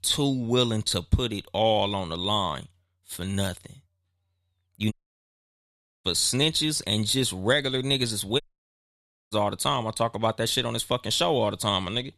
too willing to put it all on the line for nothing. You know, for snitches and just regular niggas as well. motherfuckers all the time. I talk about that shit on this fucking show all the time, my nigga.